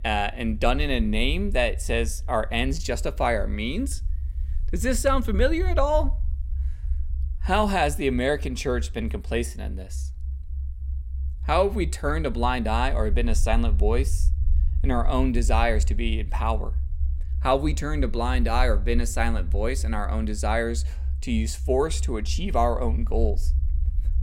uh, and done in a name that says our ends justify our means. Does this sound familiar at all? How has the American church been complacent in this? How have we turned a blind eye or been a silent voice in our own desires to be in power? How have we turned a blind eye or been a silent voice in our own desires to use force to achieve our own goals